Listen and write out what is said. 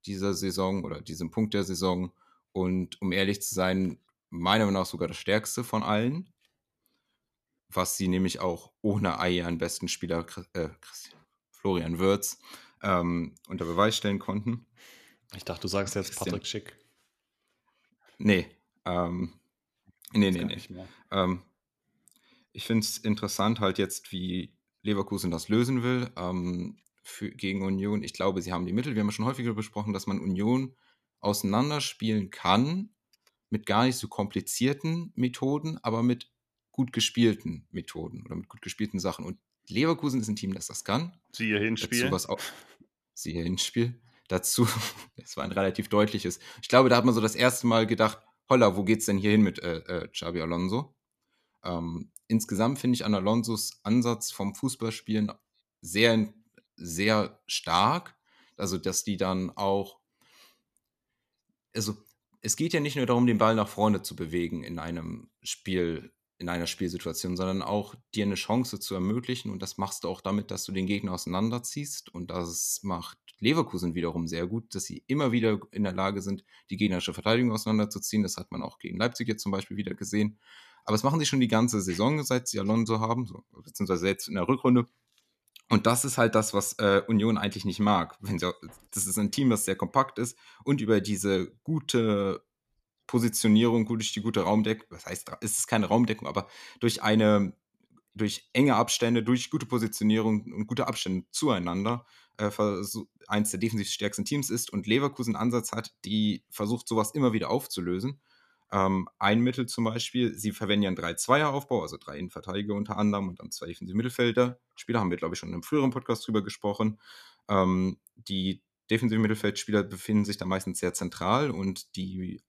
dieser Saison oder diesem Punkt der Saison. Und um ehrlich zu sein, Meiner Meinung nach sogar das stärkste von allen, was sie nämlich auch ohne Eier an besten Spieler, äh, Florian Würz ähm, unter Beweis stellen konnten. Ich dachte, du sagst jetzt Patrick Schick. Nee. Ähm, nee, das nee, nee. Nicht ähm, ich finde es interessant, halt jetzt, wie Leverkusen das lösen will ähm, für, gegen Union. Ich glaube, sie haben die Mittel, wir haben ja schon häufiger besprochen, dass man Union auseinanderspielen kann mit gar nicht so komplizierten Methoden, aber mit gut gespielten Methoden oder mit gut gespielten Sachen. Und Leverkusen ist ein Team, das das kann. Sie hier hinspielen. Sie hier Dazu, Das war ein relativ deutliches... Ich glaube, da hat man so das erste Mal gedacht, Holla, wo geht's denn hier hin mit äh, äh, Xabi Alonso? Ähm, insgesamt finde ich an Alonsos Ansatz vom Fußballspielen sehr, sehr stark. Also, dass die dann auch... Also, es geht ja nicht nur darum, den Ball nach vorne zu bewegen in einem Spiel, in einer Spielsituation, sondern auch, dir eine Chance zu ermöglichen. Und das machst du auch damit, dass du den Gegner auseinanderziehst. Und das macht Leverkusen wiederum sehr gut, dass sie immer wieder in der Lage sind, die gegnerische Verteidigung auseinanderzuziehen. Das hat man auch gegen Leipzig jetzt zum Beispiel wieder gesehen. Aber es machen sie schon die ganze Saison, seit sie Alonso haben, so, beziehungsweise jetzt in der Rückrunde. Und das ist halt das, was Union eigentlich nicht mag. Das ist ein Team, das sehr kompakt ist und über diese gute Positionierung, durch die gute Raumdeckung, das heißt, es ist keine Raumdeckung, aber durch eine durch enge Abstände, durch gute Positionierung und gute Abstände zueinander, eins der defensiv stärksten Teams ist und Leverkusen einen Ansatz hat, die versucht, sowas immer wieder aufzulösen. Ähm, ein Mittel zum Beispiel, sie verwenden ja einen 3 2 Aufbau, also drei Innenverteidiger unter anderem und dann zwei Defensive-Mittelfelder. Spieler haben wir, glaube ich, schon in einem früheren Podcast drüber gesprochen. Ähm, die Defensive-Mittelfeldspieler befinden sich da meistens sehr zentral und die